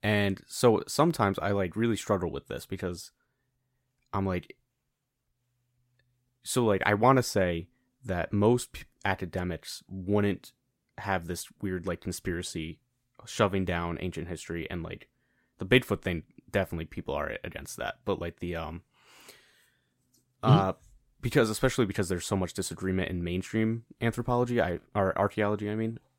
and so sometimes i like really struggle with this because i'm like so like i want to say that most academics wouldn't have this weird like conspiracy shoving down ancient history and like the bigfoot thing definitely people are against that but like the um mm-hmm. uh because especially because there's so much disagreement in mainstream anthropology i are archaeology i mean